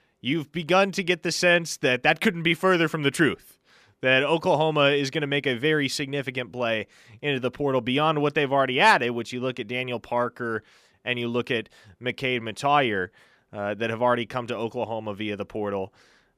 You've begun to get the sense that that couldn't be further from the truth. That Oklahoma is going to make a very significant play into the portal beyond what they've already added. Which you look at Daniel Parker and you look at McCade Mateyer uh, that have already come to Oklahoma via the portal. Uh,